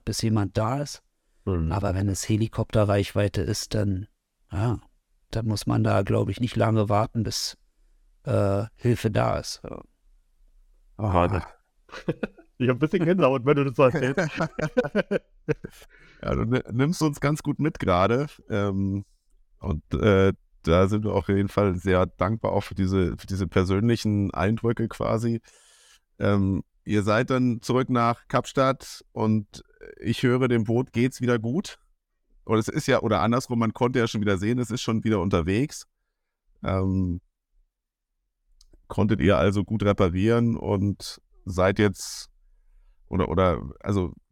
bis jemand da ist. Mhm. Aber wenn es Helikopterreichweite ist, dann. Ja, ah, dann muss man da, glaube ich, nicht lange warten, bis äh, Hilfe da ist. Ja. Ja, ne. Ich habe ein bisschen hinhauen, wenn du das so ja, Du nimmst uns ganz gut mit gerade. Ähm, und äh, da sind wir auf jeden Fall sehr dankbar auch für diese, für diese persönlichen Eindrücke quasi. Ähm, ihr seid dann zurück nach Kapstadt und ich höre dem Boot, geht's wieder gut? oder es ist ja oder andersrum man konnte ja schon wieder sehen es ist schon wieder unterwegs ähm, konntet ihr also gut reparieren und seid jetzt oder oder also